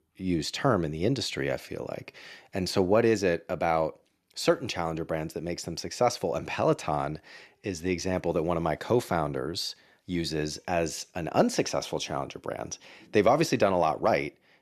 term in the industry. I feel like. And so, what is it about? certain challenger brands that makes them successful and Peloton is the example that one of my co-founders uses as an unsuccessful challenger brand. They've obviously done a lot right